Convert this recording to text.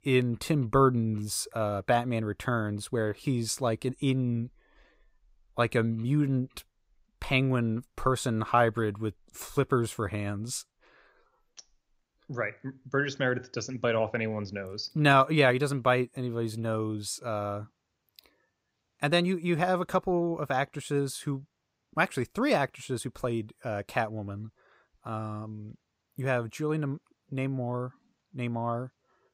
in tim burton's uh, batman returns where he's like an, in like a mutant Penguin person hybrid with flippers for hands. Right. Burgess Meredith doesn't bite off anyone's nose. No, yeah, he doesn't bite anybody's nose. Uh, and then you you have a couple of actresses who, well, actually, three actresses who played uh, Catwoman. Um, you have Julie Nam- Namor, Namar,